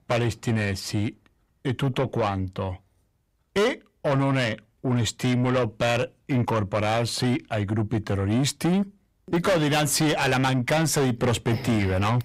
palestinese e tutto quanto. È o non è un stimolo per incorporarsi ai gruppi terroristi? Dico, dinanzi alla mancanza di prospettive, no?